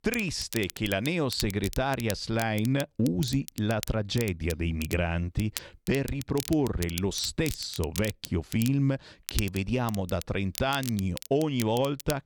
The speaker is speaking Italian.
Triste che la neosegretaria Slein usi la tragedia dei migranti per riproporre lo stesso vecchio film che vediamo da 30 anni ogni volta